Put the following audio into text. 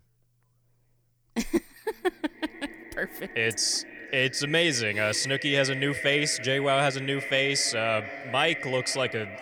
Perfect. It's it's amazing. Uh, Snooki has a new face. JWoww has a new face. Uh, Mike looks like a